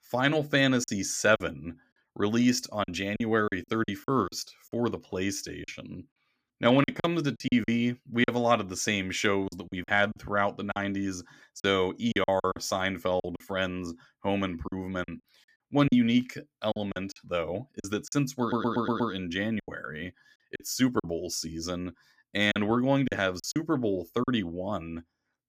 Final Fantasy VII, released on January 31st for the PlayStation. Now, when it comes to TV, we have a lot of the same shows that we've had throughout the 90s. So, ER, Seinfeld, Friends, Home Improvement. One unique element, though, is that since we're in January, it's Super Bowl season. And we're going to have Super Bowl 31